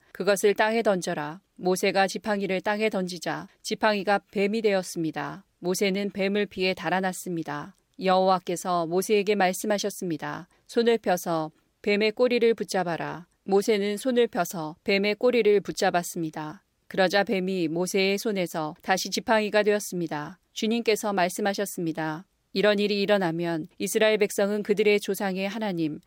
그것을 땅에 던져라. 모세가 지팡이를 땅에 던지자 지팡이가 뱀이 되었습니다. 모세는 뱀을 피해 달아났습니다. 여호와께서 모세에게 말씀하셨습니다. 손을 펴서 뱀의 꼬리를 붙잡아라. 모세는 손을 펴서 뱀의 꼬리를 붙잡았습니다. 그러자 뱀이 모세의 손에서 다시 지팡이가 되었습니다. 주님께서 말씀하셨습니다. 이런 일이 일어나면 이스라엘 백성은 그들의 조상의 하나님,